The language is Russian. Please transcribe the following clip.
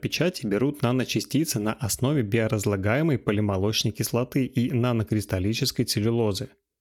берут наночастицы на основе биоразлагаемой полимолочной кислоты и нанокристаллической целлюлозы.